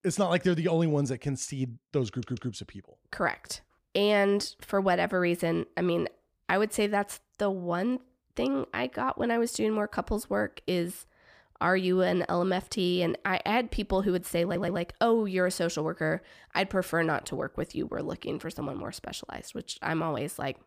it's not like they're the only ones that can see those groups of people. Correct. And for whatever reason, I mean, I would say that's the one thing I got when I was doing more couples work is, are you an LMFT? And I add people who would say like, oh, you're a social worker. I'd prefer not to work with you. We're looking for someone more specialized. Which I'm always like,